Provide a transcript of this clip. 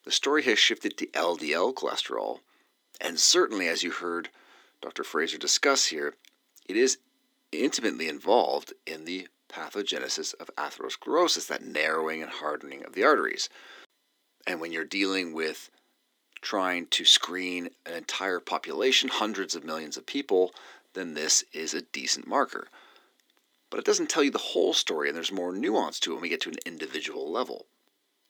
The story has shifted to LDL cholesterol, and certainly, as you heard, Dr Fraser discusses here it is intimately involved in the pathogenesis of atherosclerosis that narrowing and hardening of the arteries and when you're dealing with trying to screen an entire population hundreds of millions of people then this is a decent marker but it doesn't tell you the whole story and there's more nuance to it when we get to an individual level